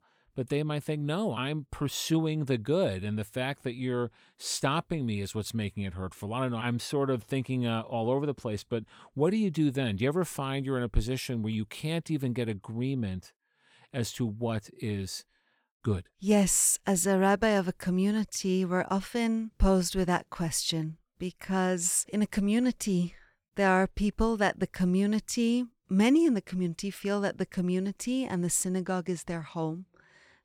But they might think, no, I'm pursuing the good. And the fact that you're stopping me is what's making it hurtful. I don't know. I'm sort of thinking uh, all over the place. But what do you do then? Do you ever find you're in a position where you can't even get agreement as to what is good? Yes. As a rabbi of a community, we're often posed with that question because in a community, there are people that the community, many in the community feel that the community and the synagogue is their home.